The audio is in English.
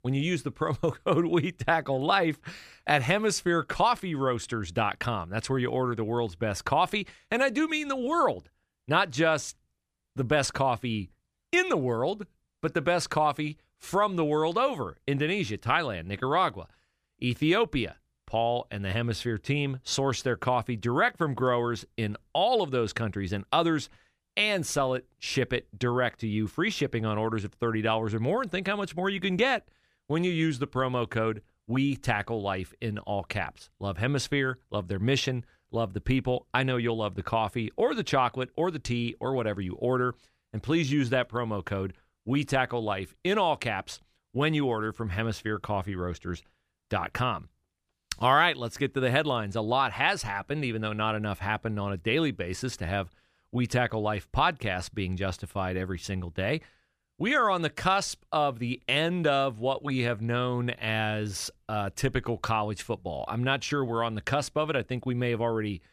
when you use the promo code We Tackle Life at Hemisphere That's where you order the world's best coffee. And I do mean the world, not just the best coffee. In the world, but the best coffee from the world over Indonesia, Thailand, Nicaragua, Ethiopia. Paul and the Hemisphere team source their coffee direct from growers in all of those countries and others and sell it, ship it direct to you. Free shipping on orders of $30 or more. And think how much more you can get when you use the promo code We Tackle Life in All Caps. Love Hemisphere, love their mission, love the people. I know you'll love the coffee or the chocolate or the tea or whatever you order and please use that promo code we tackle life in all caps when you order from hemispherecoffeeroasters.com all right let's get to the headlines a lot has happened even though not enough happened on a daily basis to have we tackle life podcast being justified every single day we are on the cusp of the end of what we have known as uh, typical college football i'm not sure we're on the cusp of it i think we may have already